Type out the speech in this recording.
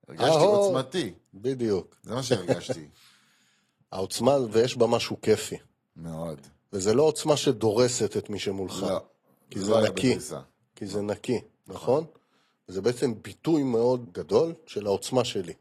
עוצמתי. בדיוק. זה מה שהרגשתי. העוצמה, ויש בה משהו כיפי. מאוד. וזה לא עוצמה שדורסת את מי שמולך. לא, זה לא היה בפיסה. כי זה נקי, נכון? וזה בעצם ביטוי מאוד גדול של העוצמה שלי.